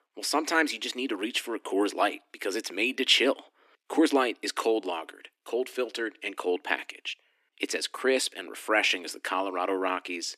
Well, sometimes you just need to reach for a Coors Light because it's made to chill. Coors Light is cold lagered, cold filtered, and cold packaged. It's as crisp and refreshing as the Colorado Rockies.